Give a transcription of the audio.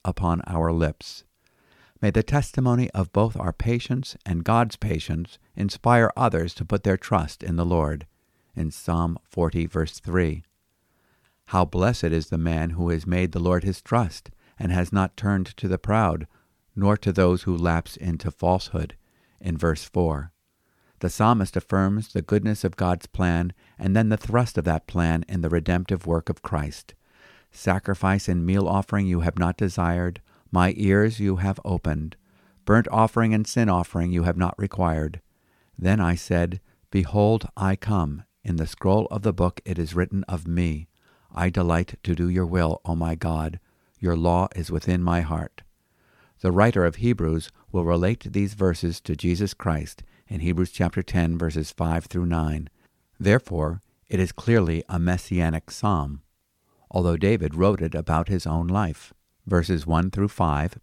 upon our lips. May the testimony of both our patience and God's patience inspire others to put their trust in the Lord. In Psalm 40, verse 3. How blessed is the man who has made the Lord his trust, and has not turned to the proud, nor to those who lapse into falsehood. In verse 4. The psalmist affirms the goodness of God's plan, and then the thrust of that plan in the redemptive work of Christ. Sacrifice and meal offering you have not desired. My ears you have opened. Burnt offering and sin offering you have not required. Then I said, Behold, I come. In the scroll of the book it is written of me, I delight to do your will, O my God. Your law is within my heart." The writer of Hebrews will relate these verses to Jesus Christ in Hebrews chapter 10, verses 5 through 9. Therefore it is clearly a Messianic psalm, although David wrote it about his own life verses 1 through